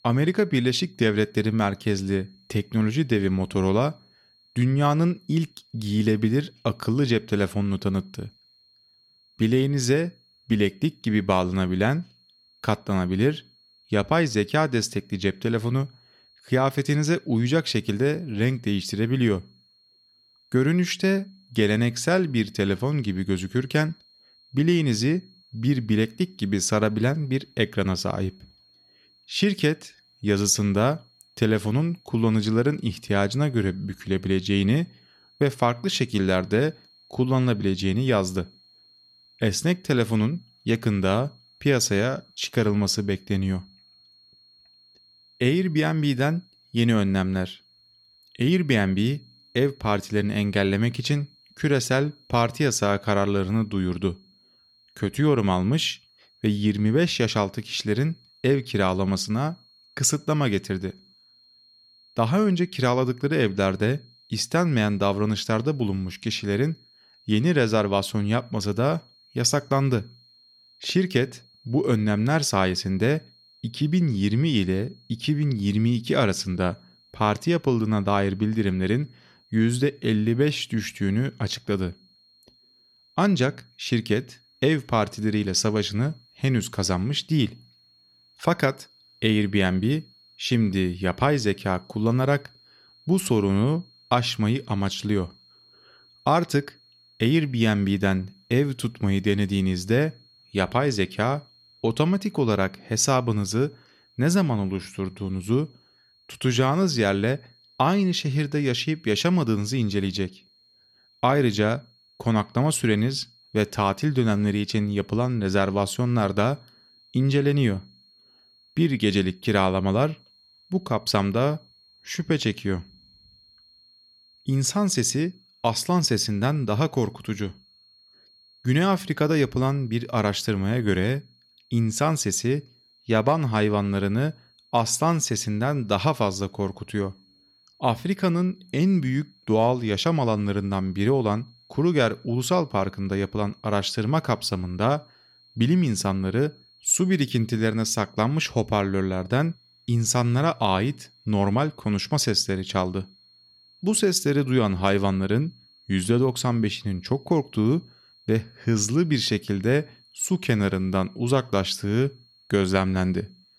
Amerika Birleşik Devletleri merkezli teknoloji devi Motorola dünyanın ilk giyilebilir akıllı cep telefonunu tanıttı. Bileğinize bileklik gibi bağlanabilen, katlanabilir, yapay zeka destekli cep telefonu kıyafetinize uyacak şekilde renk değiştirebiliyor. Görünüşte geleneksel bir telefon gibi gözükürken bileğinizi bir bileklik gibi sarabilen bir ekrana sahip. Şirket yazısında telefonun kullanıcıların ihtiyacına göre bükülebileceğini ve farklı şekillerde kullanılabileceğini yazdı. Esnek telefonun yakında piyasaya çıkarılması bekleniyor. Airbnb'den yeni önlemler Airbnb ev partilerini engellemek için küresel parti yasağı kararlarını duyurdu. Kötü yorum almış ve 25 yaş altı kişilerin ev kiralamasına kısıtlama getirdi. Daha önce kiraladıkları evlerde istenmeyen davranışlarda bulunmuş kişilerin yeni rezervasyon yapması da yasaklandı. Şirket bu önlemler sayesinde 2020 ile 2022 arasında parti yapıldığına dair bildirimlerin %55 düştüğünü açıkladı. Ancak şirket ev partileriyle savaşını henüz kazanmış değil. Fakat Airbnb şimdi yapay zeka kullanarak bu sorunu aşmayı amaçlıyor. Artık Airbnb'den ev tutmayı denediğinizde yapay zeka otomatik olarak hesabınızı ne zaman oluşturduğunuzu tutacağınız yerle aynı şehirde yaşayıp yaşamadığınızı inceleyecek. Ayrıca konaklama süreniz ve tatil dönemleri için yapılan rezervasyonlar da inceleniyor. Bir gecelik kiralamalar bu kapsamda şüphe çekiyor. İnsan sesi aslan sesinden daha korkutucu. Güney Afrika'da yapılan bir araştırmaya göre insan sesi yaban hayvanlarını aslan sesinden daha fazla korkutuyor. Afrika'nın en büyük doğal yaşam alanlarından biri olan Kruger Ulusal Parkı'nda yapılan araştırma kapsamında bilim insanları su birikintilerine saklanmış hoparlörlerden insanlara ait normal konuşma sesleri çaldı. Bu sesleri duyan hayvanların %95'inin çok korktuğu ve hızlı bir şekilde su kenarından uzaklaştığı gözlemlendi.